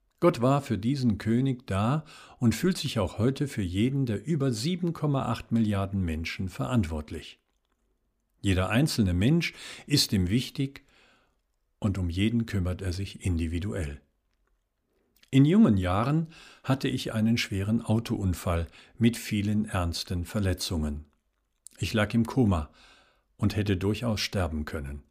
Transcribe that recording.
Gott war für diesen König da und fühlt sich auch heute für jeden der über 7,8 Milliarden Menschen verantwortlich. Jeder einzelne Mensch ist ihm wichtig und um jeden kümmert er sich individuell. In jungen Jahren hatte ich einen schweren Autounfall mit vielen ernsten Verletzungen. Ich lag im Koma und hätte durchaus sterben können.